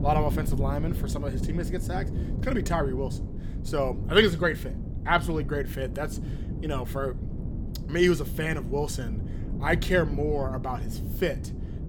lot of offensive linemen for some of his teammates to get sacks, it's gonna be Tyree Wilson. So I think it's a great fit, absolutely great fit. That's, you know, for me who's a fan of Wilson, I care more about his fit